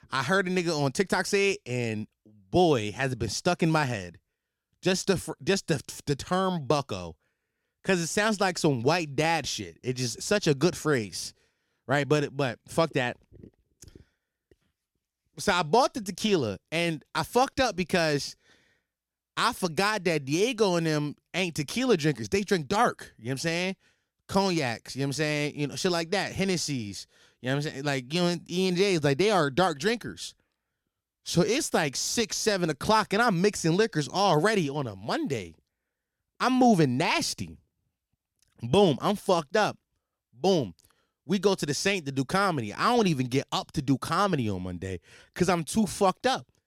I heard a nigga on TikTok say, and boy, has it been stuck in my head, just the just the the term "bucko," cause it sounds like some white dad shit. It's just such a good phrase, right? But but fuck that. So I bought the tequila, and I fucked up because I forgot that Diego and them ain't tequila drinkers. They drink dark. You know what I'm saying? Cognacs. You know what I'm saying? You know shit like that. Hennessy's. You know what I'm saying? Like, you know, E is like they are dark drinkers. So it's like six, seven o'clock, and I'm mixing liquors already on a Monday. I'm moving nasty. Boom. I'm fucked up. Boom. We go to the Saint to do comedy. I don't even get up to do comedy on Monday because I'm too fucked up.